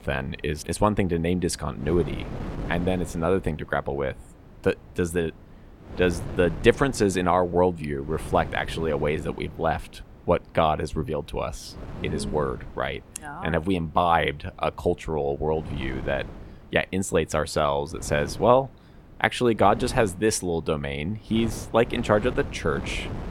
then is it's one thing to name discontinuity mm-hmm. and then it's another thing to grapple with. that does the, does the differences in our worldview reflect actually a ways that we've left what God has revealed to us? in mm. his word, right? Ah. And have we imbibed a cultural worldview that yeah insulates ourselves that says, well, actually God just has this little domain. He's like in charge of the church